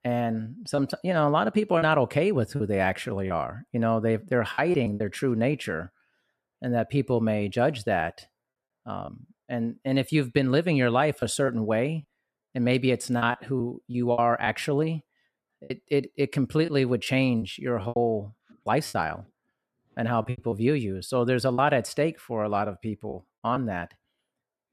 and some you know a lot of people are not okay with who they actually are you know they they're hiding their true nature and that people may judge that um and, and if you've been living your life a certain way, and maybe it's not who you are actually, it, it it completely would change your whole lifestyle and how people view you. So there's a lot at stake for a lot of people on that.